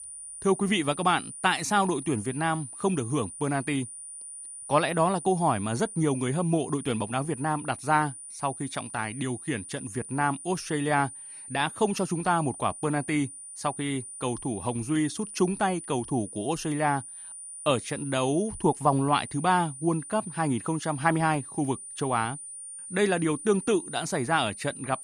Thưa quý vị và các bạn, tại sao đội tuyển Việt Nam không được hưởng penalty? Có lẽ đó là câu hỏi mà rất nhiều người hâm mộ đội tuyển bóng đá Việt Nam đặt ra sau khi trọng tài điều khiển trận Việt Nam-Australia đã không cho chúng ta một quả penalty sau khi cầu thủ Hồng Duy sút trúng tay cầu thủ của Australia ở trận đấu thuộc vòng loại thứ ba World Cup 2022 khu vực châu Á. Đây là điều tương tự đã xảy ra ở trận gặp